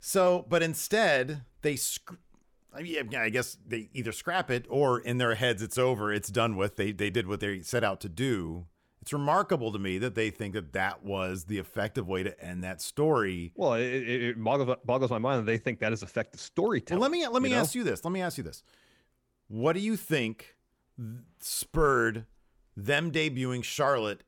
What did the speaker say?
So but instead they scr- I, mean, I guess they either scrap it or in their heads it's over. It's done with they they did what they set out to do. It's remarkable to me that they think that that was the effective way to end that story. Well, it, it boggles, boggles my mind that they think that is effective storytelling. Well, let me let me you know? ask you this. Let me ask you this. What do you think spurred them debuting Charlotte